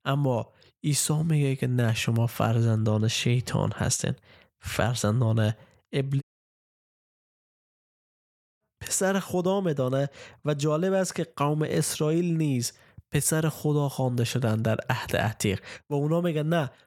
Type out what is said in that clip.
اما عیسی میگه که نه شما فرزندان شیطان هستین فرزندان ابلیس پسر خدا میدانه و جالب است که قوم اسرائیل نیز پسر خدا خوانده شدن در عهد عتیق و اونا میگن نه